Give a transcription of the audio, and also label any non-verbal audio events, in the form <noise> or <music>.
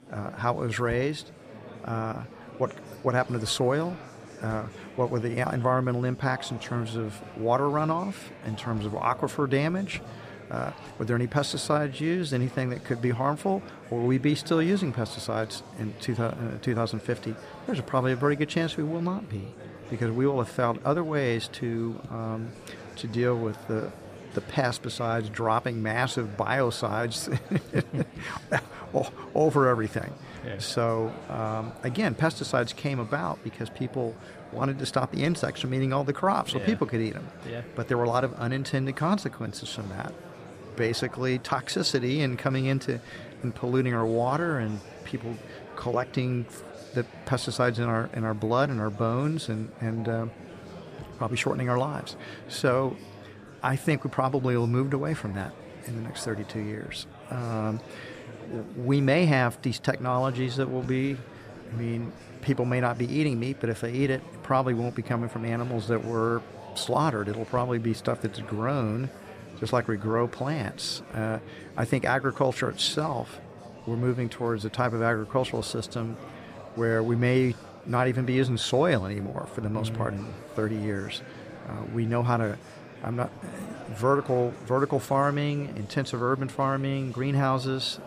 how it was raised, uh, what, what happened to the soil. Uh, what were the environmental impacts in terms of water runoff, in terms of aquifer damage? Uh, were there any pesticides used, anything that could be harmful? Or will we be still using pesticides in two, uh, 2050? There's a probably a very good chance we will not be because we will have found other ways to um, to deal with the. The pesticides dropping massive biocides <laughs> <laughs> <laughs> over everything. Yeah. So, um, again, pesticides came about because people wanted to stop the insects from eating all the crops yeah. so people could eat them. Yeah. But there were a lot of unintended consequences from that basically, toxicity and coming into and polluting our water, and people collecting the pesticides in our in our blood and our bones and, and uh, probably shortening our lives. So, I think we probably will move away from that in the next 32 years. Um, we may have these technologies that will be, I mean, people may not be eating meat, but if they eat it, it probably won't be coming from animals that were slaughtered. It'll probably be stuff that's grown, just like we grow plants. Uh, I think agriculture itself, we're moving towards a type of agricultural system where we may not even be using soil anymore for the most yeah. part in 30 years. Uh, we know how to. I'm not uh, vertical vertical farming, intensive urban farming, greenhouses.